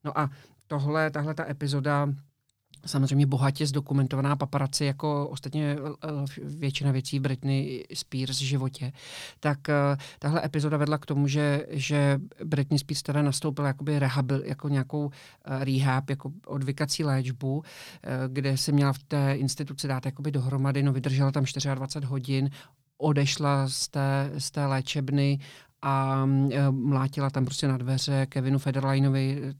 No a tohle, tahle ta epizoda samozřejmě bohatě zdokumentovaná paparaci, jako ostatně většina věcí Britney Spears v životě, tak tahle epizoda vedla k tomu, že, že Britney Spears teda nastoupila jako jako nějakou rehab, jako odvykací léčbu, kde se měla v té instituci dát dohromady, no, vydržela tam 24 hodin, odešla z té, z té léčebny a mlátila tam prostě na dveře Kevinu Federlinovi,